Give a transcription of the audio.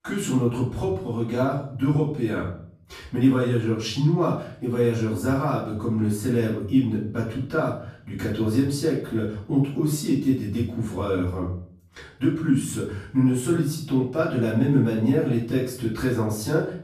que sur notre propre regard d'Européen. Mais les voyageurs chinois, les voyageurs arabes, comme le célèbre Ibn Battuta du XIVe siècle, ont aussi été des découvreurs. De plus, nous ne sollicitons pas de la même manière les textes très anciens